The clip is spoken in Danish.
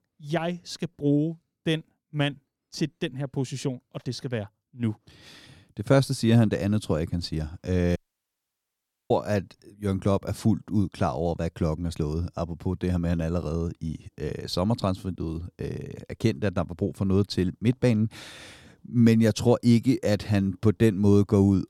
Jeg skal bruge den mand til den her position, og det skal være nu. Det første siger han, det andet tror jeg ikke, han siger. Øhm, tror, at Jørgen Klopp er fuldt ud klar over, hvad klokken er slået. Apropos det her med, at han allerede i øh, sommertransferen er, øh, er kendt, at der var brug for noget til midtbanen men jeg tror ikke, at han på den måde går ud